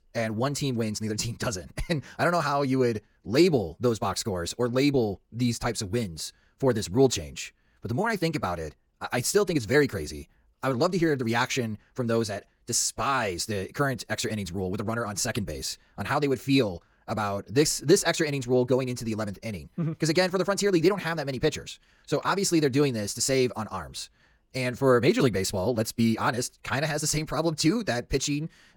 and one team wins and the other team doesn't and i don't know how you would label those box scores or label these types of wins for this rule change but the more i think about it i still think it's very crazy i would love to hear the reaction from those that despise the current extra innings rule with the runner on second base on how they would feel about this this extra innings rule going into the 11th inning, because mm-hmm. again for the Frontier League they don't have that many pitchers, so obviously they're doing this to save on arms. And for Major League Baseball, let's be honest, kind of has the same problem too. That pitching